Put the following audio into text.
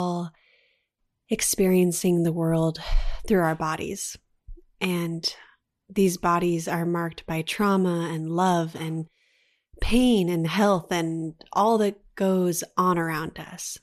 Experiencing the world through our bodies. And these bodies are marked by trauma and love and pain and health and all that goes on around us.